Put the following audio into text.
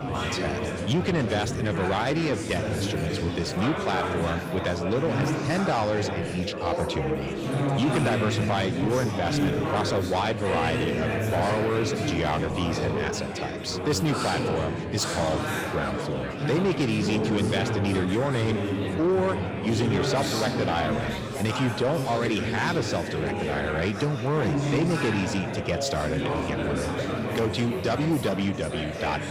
on its head. You can invest in a variety of debt instruments with this new platform with as little as $10 in each opportunity. You can diversify your investment across a wide variety of borrowers, geographies, and asset types. This new platform is called ground floor they make it easy to invest in either your name or using your self-directed ira and if you don't already have a self-directed ira don't worry they make it easy to get started and get one opened go to